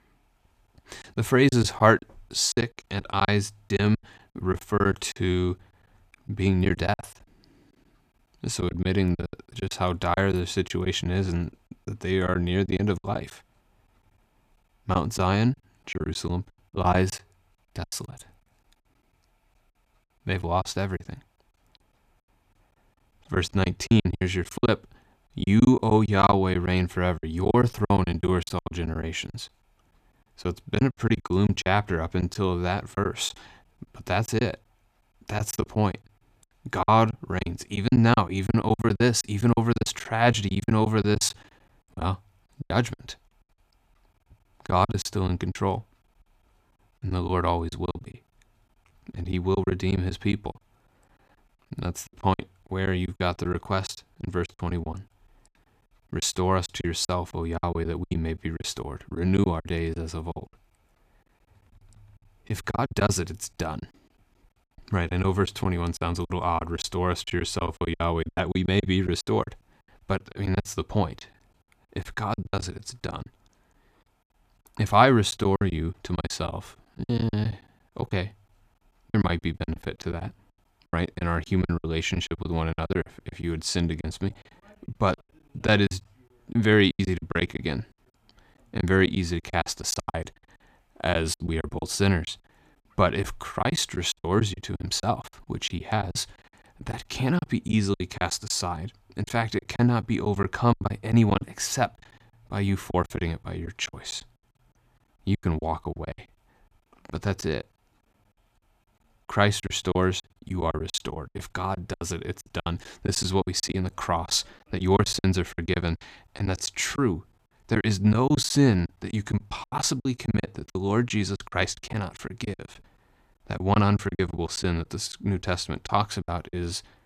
the phrases heart sick and eyes dim refer to being near death so admitting the, just how dire their situation is and that they are near the end of life mount zion jerusalem lies desolate they've lost everything verse nineteen here's your flip you o yahweh reign forever your throne endures all generations. So, it's been a pretty gloom chapter up until that verse. But that's it. That's the point. God reigns. Even now, even over this, even over this tragedy, even over this, well, judgment, God is still in control. And the Lord always will be. And he will redeem his people. And that's the point where you've got the request in verse 21. Restore us to yourself, O Yahweh, that we may be restored. Renew our days as of old. If God does it, it's done. Right, I know verse 21 sounds a little odd. Restore us to yourself, O Yahweh, that we may be restored. But, I mean, that's the point. If God does it, it's done. If I restore you to myself, eh, okay. There might be benefit to that, right, in our human relationship with one another if, if you had sinned against me. But, that is very easy to break again and very easy to cast aside, as we are both sinners. But if Christ restores you to himself, which he has, that cannot be easily cast aside. In fact, it cannot be overcome by anyone except by you forfeiting it by your choice. You can walk away, but that's it. Christ restores, you are restored. If God does it, it's done. This is what we see in the cross that your sins are forgiven. And that's true. There is no sin that you can possibly commit that the Lord Jesus Christ cannot forgive. That one unforgivable sin that the New Testament talks about is